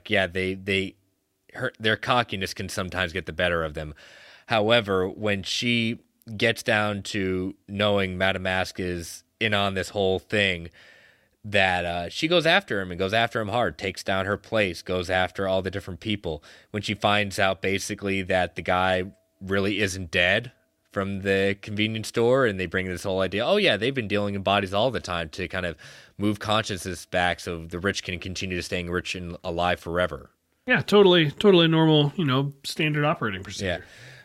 yeah they they her, their cockiness can sometimes get the better of them however when she gets down to knowing Madame Mask is in on this whole thing that uh, she goes after him and goes after him hard takes down her place goes after all the different people when she finds out basically that the guy really isn't dead from the convenience store, and they bring this whole idea. Oh yeah, they've been dealing in bodies all the time to kind of move consciousness back, so the rich can continue to stay rich and alive forever. Yeah, totally, totally normal, you know, standard operating procedure. Yeah,